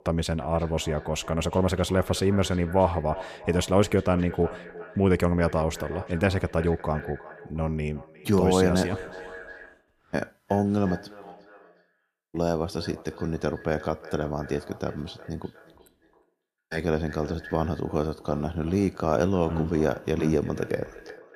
arvosia, koska noissa se kanssa leffassa immersio on niin vahva, että jos sillä olisikin jotain niin muitakin ongelmia taustalla, en tässä ehkä juukkaan kun ne on niin Joo, toisia ja ne, ne ongelmat tulee vasta sitten, kun niitä rupeaa katselemaan, tiedätkö, tämmöiset niin kaltaiset vanhat ukoiset, jotka on nähnyt liikaa elokuvia mm. ja liian monta kertaa.